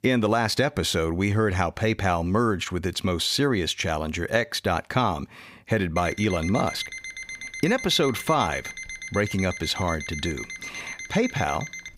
In the last episode we heard how PayPal merged with its most serious challenger X.com headed by Elon Musk. In episode 5, breaking up is hard to do. PayPal